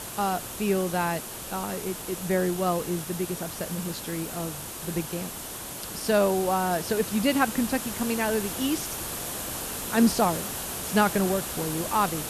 uh, feel that uh, it, it very well is the biggest upset in the history of the big dance so uh so if you did have kentucky coming out of the east i'm sorry it's not gonna work for you avi